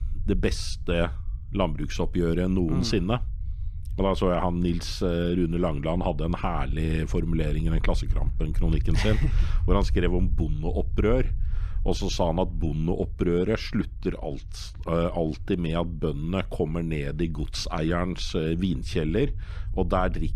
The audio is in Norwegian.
det beste landbruksoppgjøret noensinne. Og da så jeg han Nils Rune Langland hadde en herlig formulering i den Klassekrampen-kronikken sin, hvor han skrev om bondeopprør. Og så sa han at bondeopprøret slutter alt, uh, alltid med at bøndene kommer ned i godseierens uh, vinkjeller, og der